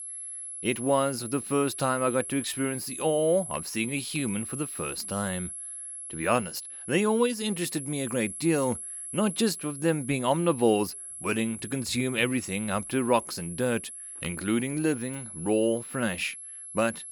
It was the first time I got to experience the awe of seeing a human for the first time. To be honest, they always interested me a great deal, not just with them being omnivores, willing to consume everything up to rocks and dirt, including living raw flesh, but